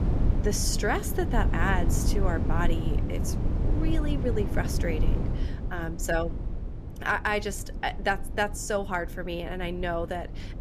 the stress that that adds to our body, it's really, really frustrating. Um, so, I, I just that's that's so hard for me and i know that